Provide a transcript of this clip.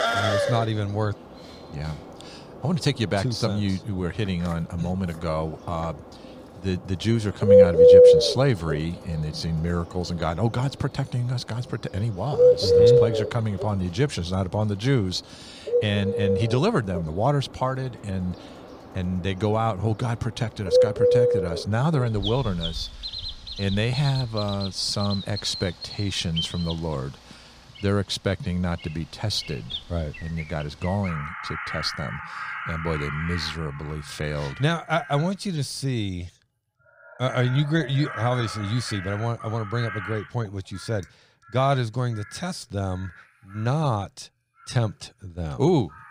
I mean, it's not even worth." Yeah, I want to take you back to cents. something you were hitting on a moment ago. Uh, the, the Jews are coming out of Egyptian slavery and they've seen miracles and God. Oh, God's protecting us. God's prote-, and He was. Mm-hmm. Those plagues are coming upon the Egyptians, not upon the Jews, and and He delivered them. The waters parted and and they go out. Oh, God protected us. God protected us. Now they're in the wilderness, and they have uh, some expectations from the Lord. They're expecting not to be tested, right? And God is going to test them, and boy, they miserably failed. Now I, I want you to see. Uh, you, you, obviously, you see, but I want I want to bring up a great point. What you said, God is going to test them, not tempt them. Ooh,